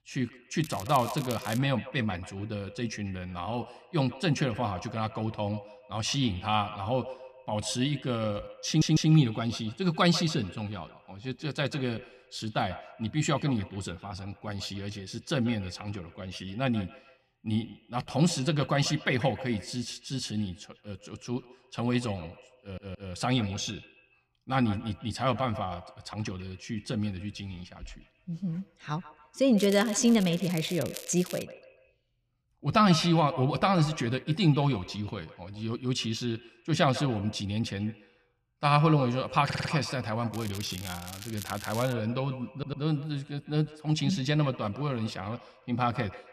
去去找到这个还没有被满足的这群人，然后用正确的方法去跟他沟通，然后吸引他，然后保持一个亲密的关系。这个关系是很重要的。我觉得这在这个时代，你必须要跟你的读者发生关系，而且是正面的、长久的关系。那你，你那同时，这个关系背后可以支持支持你成呃，就成成为一种呃商业模式。那你你你才有办法长久的去正面的去经营下去。嗯哼，好，所以你觉得新的媒体还是有机会的？我当然希望，我我当然是觉得一定都有机会哦。尤尤其是就像是我们几年前，大家会认为说 p a d k a t 在台湾不会流行啊，这个台台湾的人都那那那重听时间那么短，不会有人想要听 p a d k a t